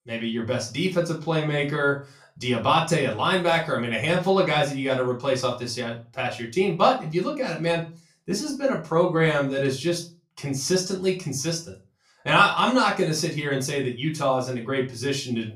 maybe your best defensive playmaker, Diabate at linebacker. I mean, a handful of guys that you got to replace off this past year team. But if you look at it, man, this has been a program that is just consistently consistent. And I, I'm not going to sit here and say that Utah is in a great position to